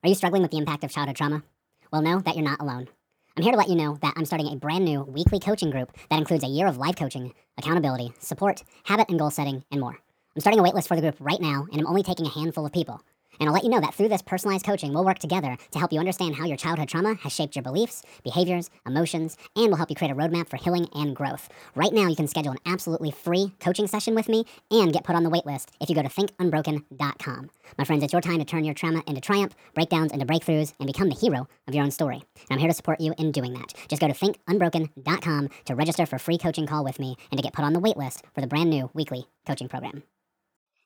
Are you struggling with the impact of childhood trauma? Well, know that you're not alone. I'm here to let you know that I'm starting a brand new weekly coaching group that includes a year of live coaching, accountability, support, habit and goal setting, and more. I'm starting a waitlist for the group right now and I'm only taking a handful of people. And I'll let you know that through this personalized coaching, we'll work together to help you understand how your childhood trauma has shaped your beliefs, behaviors, Emotions, and will help you create a roadmap for healing and growth. Right now, you can schedule an absolutely free coaching session with me and get put on the wait list if you go to thinkunbroken.com. My friends, it's your time to turn your trauma into triumph, breakdowns into breakthroughs, and become the hero of your own story. And I'm here to support you in doing that. Just go to thinkunbroken.com to register for a free coaching call with me and to get put on the wait list for the brand new weekly coaching program.